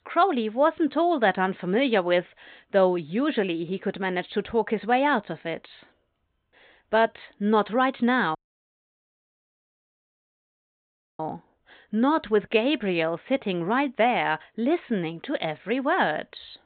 Crowley wasn't all that unfamiliar with, though usually he could manage to talk his way out of it. But not right now. Not with Gabriel sitting right there, listening to every word.